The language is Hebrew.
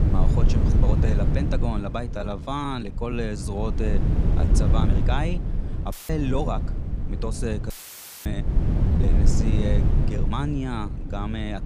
מערכות שמחוברות לפנטגון, לבית הלבן, לכל זרועות הצבא האמריקאי, אבל לא רק מטוס כזה, לנשיא גרמניה, גם